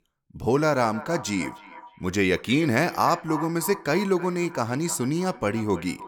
भोला राम का जीव मुझे यकीन है आप लोगों में से कई लोगों ने यह कहानी सुनी या पढ़ी होगी